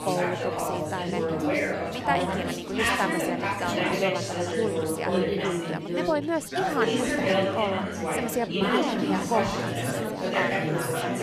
koulutuksiin tai me mitä ikinä, niin kuin just tämmöisiä, mitkä on niin kuin jollain tavalla julkisia juttuja. Mutta ne voi myös ihan yhtä hyvin olla semmoisia pieniä kohtaamisia siellä arjessa.